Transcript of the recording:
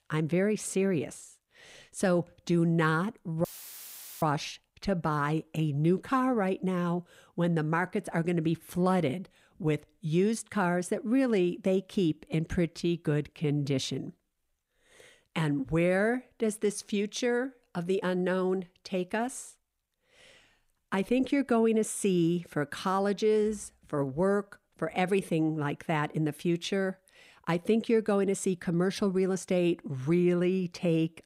I'm very serious. So do not rush to buy a new car right now when the markets are going to be flooded with used cars that really they keep in pretty good condition. And where does this future of the unknown take us? I think you're going to see for colleges, for work, for everything like that in the future, I think you're going to see commercial real estate really take